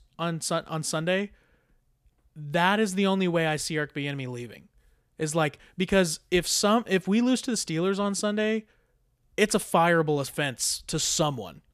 on su- on Sunday, that is the only way I see Arc Enemy leaving is like because if some if we lose to the Steelers on Sunday, it's a fireable offense to someone.